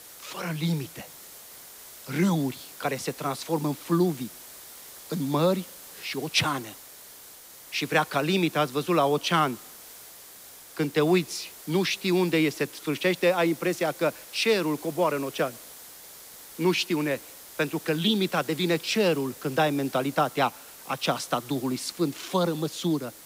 fără limite, râuri care se transformă în fluvii, în mări și oceane. Și vrea ca limite, ați văzut la ocean, când te uiți, nu știi unde este, sfârșește, ai impresia că cerul coboară în ocean. Nu știu ne- pentru că limita devine cerul când ai mentalitatea aceasta a Duhului Sfânt, fără măsură.